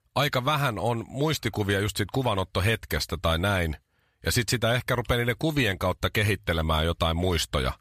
aika vähän on muistikuvia just siitä kuvanottohetkestä tai näin. Ja sitten sitä ehkä rupeaa kuvien kautta kehittelemään jotain muistoja,